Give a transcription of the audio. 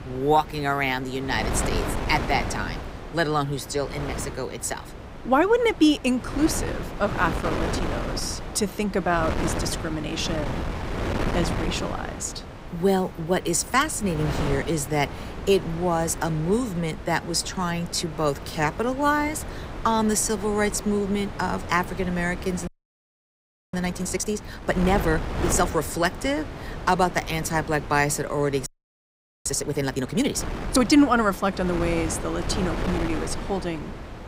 walking around the United States at that time, let alone who's still in Mexico itself. Why wouldn't it be inclusive of Afro Latinos to think about this discrimination as racialized? Well, what is fascinating here is that it was a movement that was trying to both capitalize on the civil rights movement of African Americans in the 1960s but never be self-reflective about the anti-black bias that already existed within Latino communities. So it didn't want to reflect on the ways the Latino community was holding